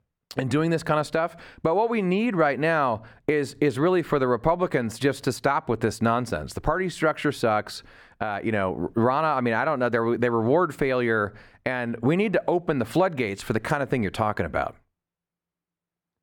And doing this kind of stuff, but what we need right now is is really for the Republicans just to stop with this nonsense. The party structure sucks, uh, you know. Rana, I mean, I don't know. They're, they reward failure, and we need to open the floodgates for the kind of thing you're talking about.